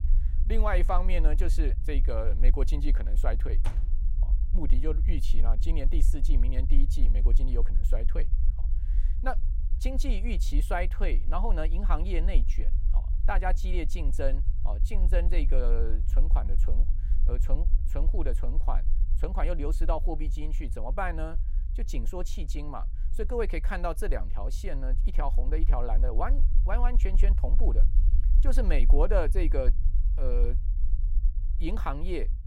另外一方面呢，就是这个美国经济可能衰退。哦，穆迪就预期了，今年第四季，明年第一季，美国经济有可能衰退。经济预期衰退，然后呢？银行业内卷，哦，大家激烈竞争，哦，竞争这个存款的存，呃，存存款的存款，存款又流失到货币基金去，怎么办呢？就紧缩资金嘛。所以各位可以看到这两条线呢，一条红的，一条,的一条蓝的，完完完全全同步的，就是美国的这个呃银行业